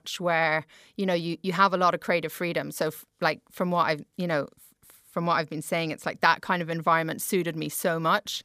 where you know you, you have a lot of creative freedom. So f- like from what I've you know f- from what I've been saying, it's like that kind of environment suited me so much,